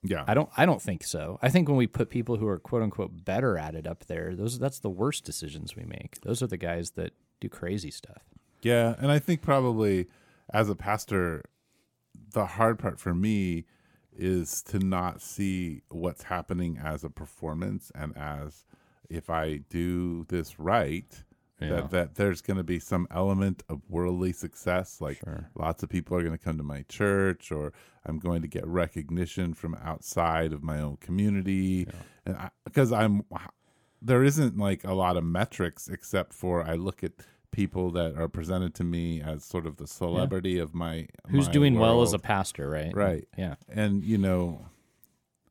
Yeah. I don't I don't think so. I think when we put people who are quote unquote better at it up there, those that's the worst decisions we make. Those are the guys that do crazy stuff. Yeah. And I think probably as a pastor the hard part for me is to not see what's happening as a performance and as if I do this right yeah. That, that there's going to be some element of worldly success, like sure. lots of people are going to come to my church, or I'm going to get recognition from outside of my own community. Yeah. And because I'm there isn't like a lot of metrics, except for I look at people that are presented to me as sort of the celebrity yeah. of my who's my doing world. well as a pastor, right? Right, yeah, and you know